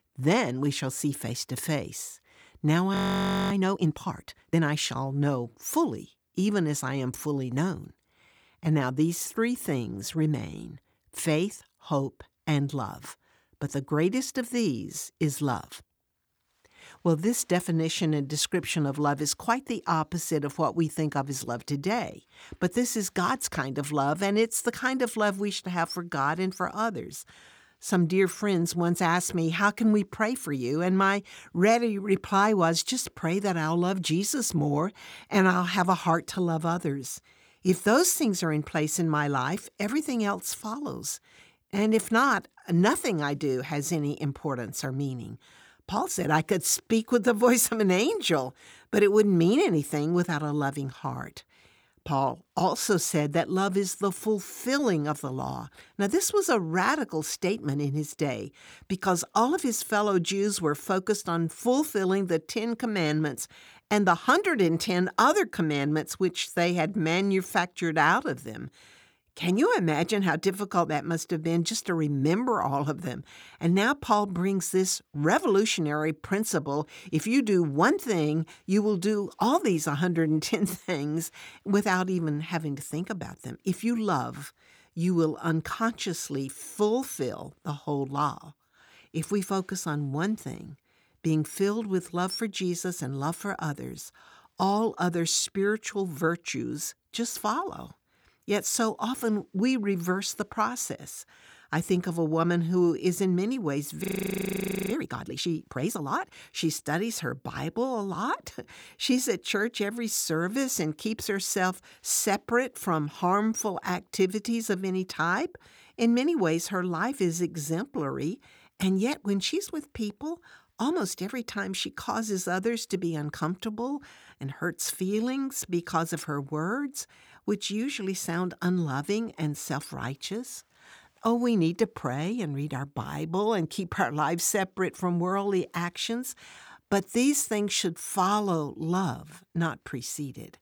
then we shall see face to face. Now I know in part, then I shall know fully, even as I am fully known. And now, these three things remain faith, hope, and love. But the greatest of these is love. Well, this definition and description of love is quite the opposite of what we think of as love today. But this is God's kind of love, and it's the kind of love we should have for God and for others. Some dear friends once asked me, How can we pray for you? And my ready reply was, Just pray that I'll love Jesus more and I'll have a heart to love others. If those things are in place in my life, everything else follows. And if not, nothing I do has any importance or meaning. Paul said I could speak with the voice of an angel, but it wouldn't mean anything without a loving heart. Paul also said that love is the fulfilling of the law. Now, this was a radical statement in his day because all of his fellow Jews were focused on fulfilling the Ten Commandments and the 110 other commandments which they had manufactured out of them. Can you imagine how difficult that must have been just to remember all of them? And now Paul brings this revolutionary principle if you do one thing, you will do all these 110 things without even having to think about them. If you love, you will unconsciously fulfill the whole law. If we focus on one thing, being filled with love for Jesus and love for others, all other spiritual virtues just follow. Yet so often we reverse the process. I think of a woman who is in many ways very godly. She prays a lot, she studies her Bible a lot, she's at church every service and keeps herself separate from harmful activities of any type. In many ways, her life is exemplary, and yet when she's with people, Almost every time she causes others to be uncomfortable and hurts feelings because of her words, which usually sound unloving and self righteous. Oh, we need to pray and read our Bible and keep our lives separate from worldly actions. But these things should follow love, not preceded.